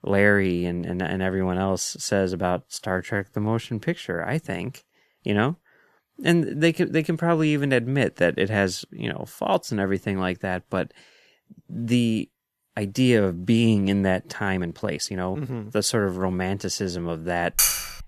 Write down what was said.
Larry and, and, and everyone else says about Star Trek the motion picture, I think, you know. And they can they can probably even admit that it has you know faults and everything like that, but the idea of being in that time and place, you know, mm-hmm. the sort of romanticism of that,